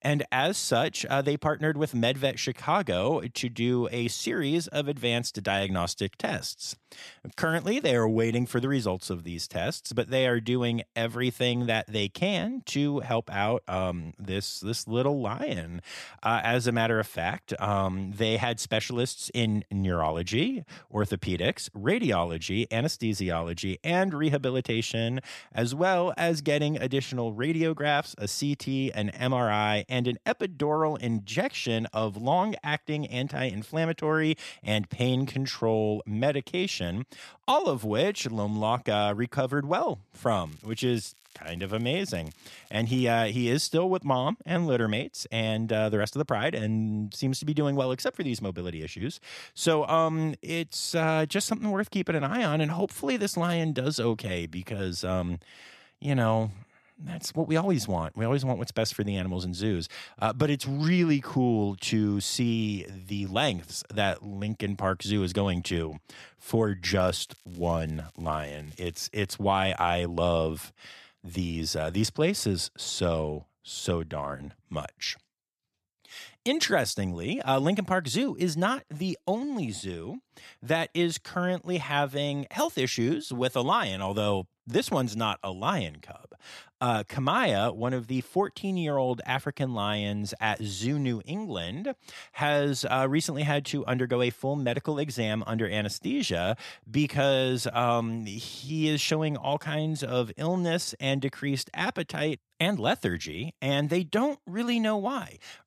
And as such, uh, they partnered with Medvet Chicago to do a series of advanced diagnostic tests. Currently, they are waiting for the results of these tests, but they are doing everything that they can to help out um, this this little lion. Uh, as a matter of fact, um, they had specialists in neurology, orthopedics, radiology, anesthesiology, and rehabilitation. Meditation, as well as getting additional radiographs, a CT, an MRI, and an epidural injection of long-acting anti-inflammatory and pain control medication, all of which Lomlaka recovered well from, which is. Kind of amazing. And he uh, he is still with mom and littermates and uh, the rest of the pride and seems to be doing well except for these mobility issues. So um, it's uh, just something worth keeping an eye on. And hopefully this lion does okay because, um, you know, that's what we always want. We always want what's best for the animals in zoos. Uh, but it's really cool to see the lengths that Lincoln Park Zoo is going to for just one lion. It's, it's why I love... These uh, these places so so darn much. Interestingly, uh, Lincoln Park Zoo is not the only zoo that is currently having health issues with a lion. Although this one's not a lion cub. Uh, Kamaya, one of the 14 year old African lions at Zoo New England, has uh, recently had to undergo a full medical exam under anesthesia because um, he is showing all kinds of illness and decreased appetite and lethargy, and they don't really know why.